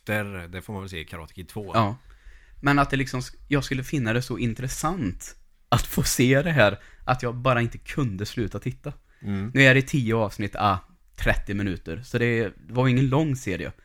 det får man väl se i Karate Kid 2 ja. Men att det liksom, jag skulle finna det så intressant att få se det här, att jag bara inte kunde sluta titta. Mm. Nu är det tio avsnitt, ah, 30 minuter. Så det var ingen lång serie.